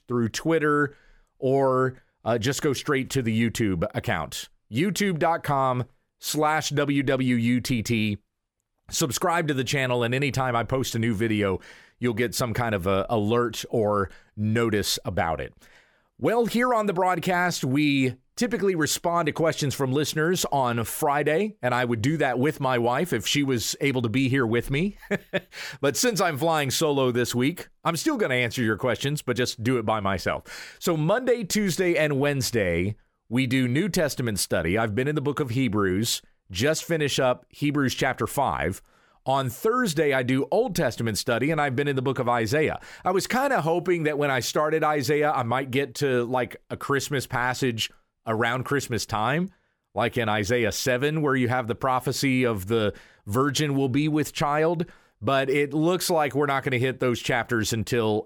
through Twitter or uh, just go straight to the youtube account youtube.com slash subscribe to the channel and anytime I post a new video, you'll get some kind of a alert or notice about it. Well here on the broadcast we typically respond to questions from listeners on Friday and I would do that with my wife if she was able to be here with me but since I'm flying solo this week I'm still going to answer your questions but just do it by myself. So Monday, Tuesday and Wednesday we do New Testament study. I've been in the book of Hebrews, just finish up Hebrews chapter 5. On Thursday, I do Old Testament study, and I've been in the book of Isaiah. I was kind of hoping that when I started Isaiah, I might get to like a Christmas passage around Christmas time, like in Isaiah 7, where you have the prophecy of the virgin will be with child but it looks like we're not going to hit those chapters until